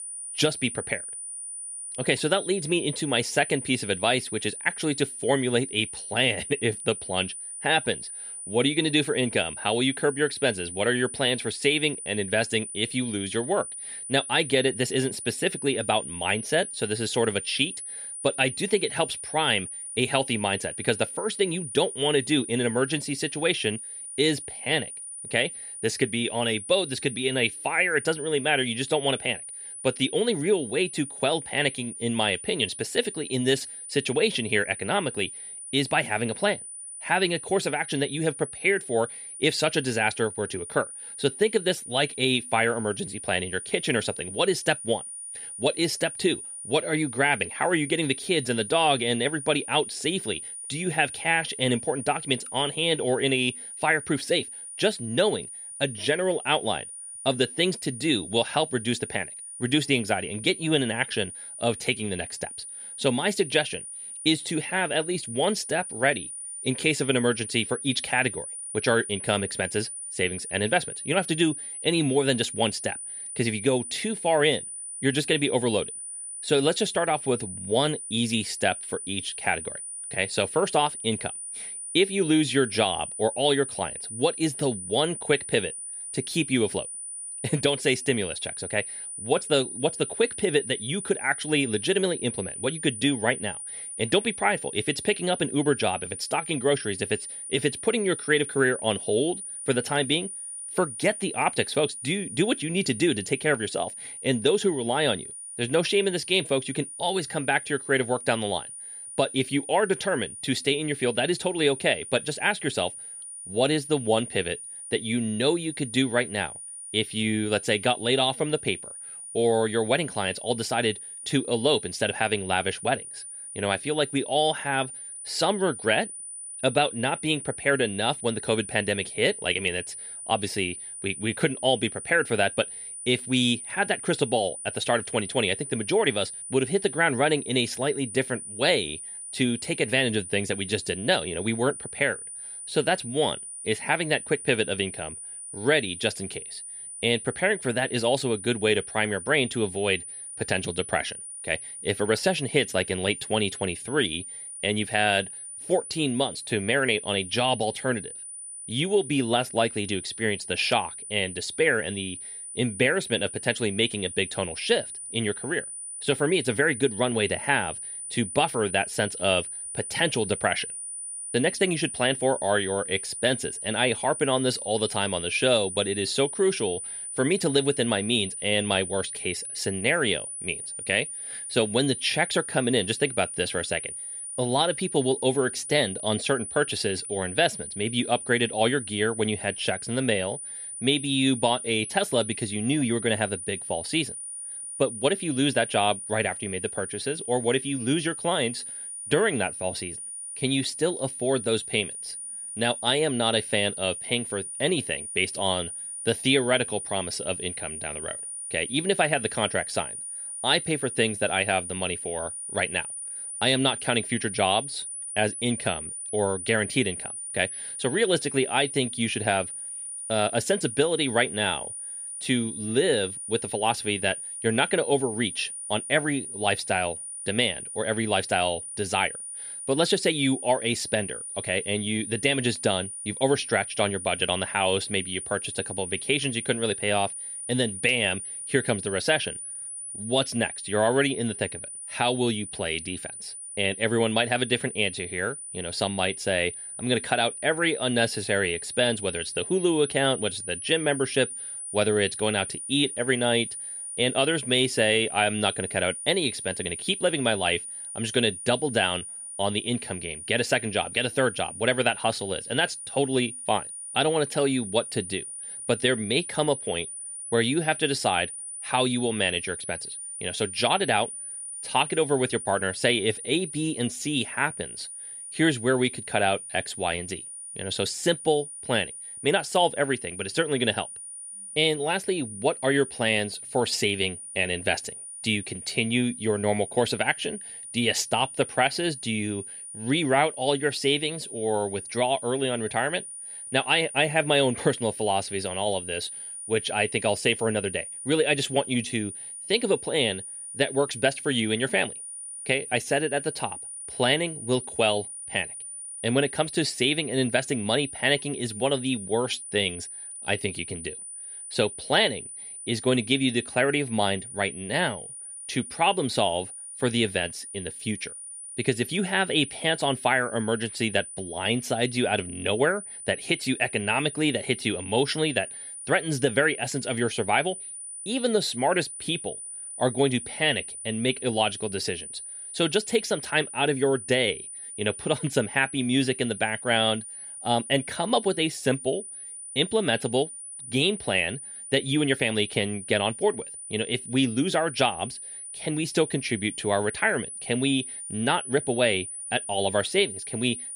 Just be prepared. Okay. So that leads me into my second piece of advice, which is actually to formulate a plan if the plunge happens. What are you going to do for income? How will you curb your expenses? What are your plans for saving and investing if you lose your work? Now, I get it. This isn't specifically about mindset. So this is sort of a cheat, but I do think it helps prime a healthy mindset because the first thing you don't want to do in an emergency situation is panic. Okay, this could be on a boat, this could be in a fire, it doesn't really matter. You just don't wanna panic. But the only real way to quell panicking, in my opinion, specifically in this situation here economically, is by having a plan, having a course of action that you have prepared for if such a disaster were to occur. So think of this like a fire emergency plan in your kitchen or something. What is step one? What is step two? What are you grabbing? How are you getting the kids and the dog and everybody out safely? Do you have cash and important documents on hand or in a fireproof safe? Just knowing a general outline of the things to do will help reduce the panic, reduce the anxiety, and get you in an action of taking the next steps. So, my suggestion is to have at least one step ready in case of an emergency for each category, which are income, expenses, savings, and investments. You don't have to do any more than just one step because if you go too far in, you're just going to be overloaded. So let's just start off with one easy step for each category, okay? So first off, income. If you lose your job or all your clients, what is the one quick pivot to keep you afloat? And don't say stimulus checks, okay? What's the what's the quick pivot that you could actually legitimately implement? What you could do right now? And don't be prideful. If it's picking up an Uber job, if it's stocking groceries, if it's if it's putting your creative career on hold for the time being, forget the optics, folks. Do do what you need to do to take care of yourself and those who rely on you. There's no shame in this game, folks. You can always come back to your creative work down the line. But if you are determined to stay in your field, that is totally okay. But just ask yourself what is the one pivot that you know you could do right now if you, let's say, got laid off from the paper or your wedding clients all decided to elope instead of having lavish weddings? You know, I feel like we all have some regret. About not being prepared enough when the COVID pandemic hit. Like, I mean, it's obviously, we, we couldn't all be prepared for that. But if we had that crystal ball at the start of 2020, I think the majority of us would have hit the ground running in a slightly different way to take advantage of things that we just didn't know. You know, we weren't prepared. So that's one is having that quick pivot of income ready just in case. And preparing for that is also a good way to prime your brain to avoid potential depression. Okay. If a recession hits like in late 2023 and you've had, 14 months to marinate on a job alternative, you will be less likely to experience the shock and despair and the embarrassment of potentially making a big tonal shift in your career. So, for me, it's a very good runway to have to buffer that sense of potential depression. The next thing you should plan for are your expenses. And I harp on this all the time on the show, but it is so crucial for me to live within my means and my worst case scenario means. Okay. So, when the checks are coming in, just think about this for a second. A lot of people will overextend on certain purchases or investments. Maybe you upgraded all your gear when you had checks in the mail. Maybe you bought a Tesla because you knew you were going to have a big fall season. But what if you lose that job right after you made the purchases? Or what if you lose your clients during that fall season? Can you still afford those payments? Now, I am not a fan of paying for anything based on the theoretical promise of income down the road. Okay. Even if I had the contract signed, I pay for things that I have the money for right now. I am not counting future jobs as income or guaranteed income. Okay, so realistically, I think you should have uh, a sensibility right now to live with the philosophy that you're not going to overreach on every lifestyle demand or every lifestyle desire. But let's just say you are a spender, okay, and you the damage is done. You've overstretched on your budget on the house. Maybe you purchased a couple of vacations you couldn't really pay off, and then bam, here comes the recession. What's next? You're already in the thick of it. How will you play defense? And everyone might have a different answer here. You know, some might say, I'm gonna cut out every unnecessary expense, whether it's the Hulu account, whether it's the gym membership, whether it's going out to eat every night. And others may say, I'm not gonna cut out any expense. I'm gonna keep living my life. I'm just gonna double down on the income game, get a second job, get a third job, whatever that hustle is. And that's totally fine. I don't want to tell you what to do, but there may come a point where you have to decide how you will manage your expenses you know so jot it out talk it over with your partner say if a b and c happens here's where we could cut out x y and z you know so simple planning may not solve everything but it's certainly going to help and lastly what are your plans for saving and investing do you continue your normal course of action do you stop the presses do you reroute all your savings or withdraw early on retirement now i i have my own personal philosophies on all of this which I think I'll save for another day. Really, I just want you to think of a plan that works best for you and your family. Okay, I said it at the top planning will quell panic. And when it comes to saving and investing money, panicking is one of the worst things I think you can do. So planning is going to give you the clarity of mind right now to problem solve for the events in the future because if you have a pants on fire emergency that blindsides you out of nowhere that hits you economically that hits you emotionally that threatens the very essence of your survival even the smartest people are going to panic and make illogical decisions so just take some time out of your day you know put on some happy music in the background um, and come up with a simple implementable game plan that you and your family can get on board with. You know, if we lose our jobs, can we still contribute to our retirement? Can we not rip away at all of our savings? Can we